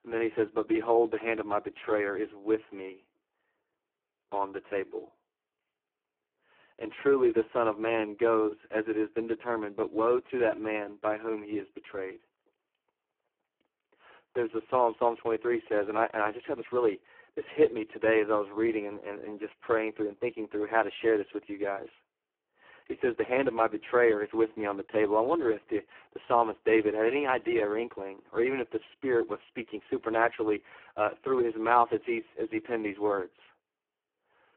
And then he says, But behold, the hand of my betrayer is with me on the table. And truly, the Son of Man goes as it has been determined, but woe to that man by whom he is betrayed. There's a Psalm. Psalm twenty-three says, and I and I just had this really this hit me today as I was reading and, and, and just praying through and thinking through how to share this with you guys. He says, "The hand of my betrayer is with me on the table." I wonder if the, the psalmist David had any idea or inkling, or even if the spirit was speaking supernaturally uh, through his mouth as he, as he penned these words.